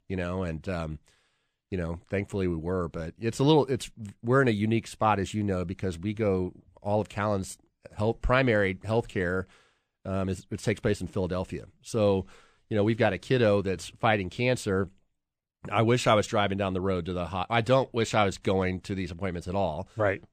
You know, and um, you know, thankfully we were, but it's a little it's we're in a unique spot as you know, because we go all of Callan's health primary healthcare um is it takes place in Philadelphia. So you know, we've got a kiddo that's fighting cancer. I wish I was driving down the road to the hot. I don't wish I was going to these appointments at all. Right.